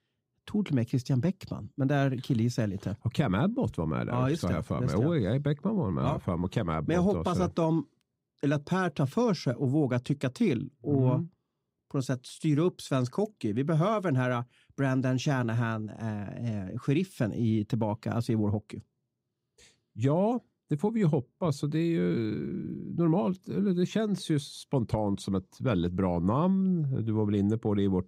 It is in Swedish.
Tor med Christian Bäckman, men där kille jag lite. Och Cam Abbott var med där också ja, oh, jag är ja. här för mig. Ja, just Och var med. Men jag hoppas då, att, de, eller att Per tar för sig och vågar tycka till. Och mm på något sätt styra upp svensk hockey. Vi behöver den här Brandon Shanahan sheriffen i, alltså i vår hockey. Ja, det får vi hoppas. Det är ju hoppas. Det känns ju spontant som ett väldigt bra namn. Du var väl inne på det i